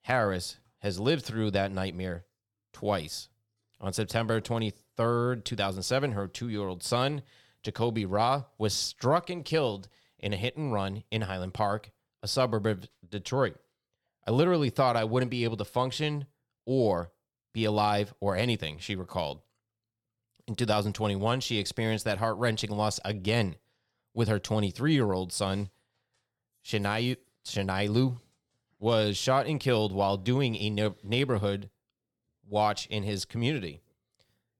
Harris has lived through that nightmare twice. On September twenty-third, two thousand seven, her two-year-old son, Jacoby Ra was struck and killed in a hit and run in Highland Park, a suburb of Detroit. I literally thought I wouldn't be able to function or be alive or anything, she recalled. In two thousand twenty one, she experienced that heart wrenching loss again with her twenty three year old son. Shanailu was shot and killed while doing a neighborhood watch in his community.